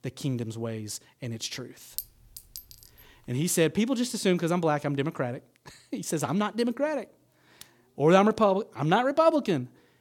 the kingdom's ways and its truth. And he said, "People just assume because I'm black, I'm democratic." he says, "I'm not democratic." Or I'm, Repub- I'm not Republican."